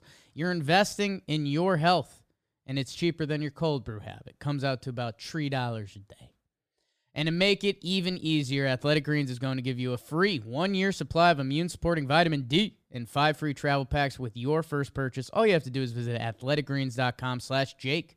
you're investing in your health and it's cheaper than your cold brew habit comes out to about three dollars a day and to make it even easier athletic greens is going to give you a free one-year supply of immune supporting vitamin d and five free travel packs with your first purchase all you have to do is visit athleticgreens.com slash jake